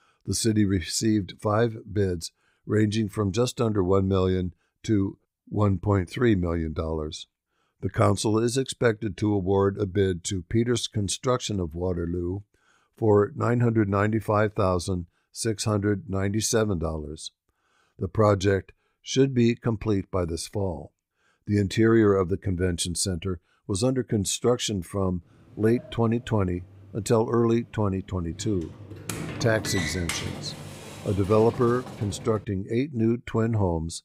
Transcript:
the city received 5 bids ranging from just under 1 million to 1.3 million dollars the council is expected to award a bid to peter's construction of waterloo for $995,697. The project should be complete by this fall. The interior of the convention center was under construction from late 2020 until early 2022. Tax exemptions A developer constructing eight new twin homes